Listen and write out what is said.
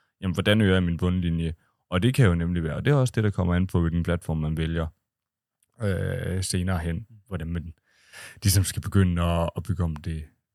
jamen hvordan øger jeg min bundlinje? Og det kan jo nemlig være, og det er også det, der kommer an på, hvilken platform man vælger øh, senere hen, hvordan man ligesom skal begynde at, at bygge om det